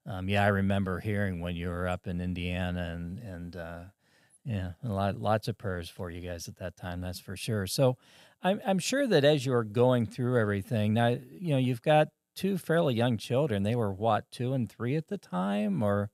Um yeah, I remember hearing when you were up in Indiana and and uh yeah, a lot lots of prayers for you guys at that time. That's for sure. So, I am I'm sure that as you are going through everything, now you know, you've got Two fairly young children. They were what, two and three at the time, or